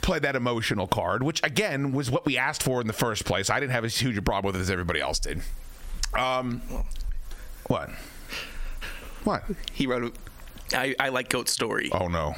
played that emotional card, which again was what we asked for in the first place. I didn't have as huge a problem with it as everybody else did. Um. What. What he wrote, a, I, I like goat story. Oh no,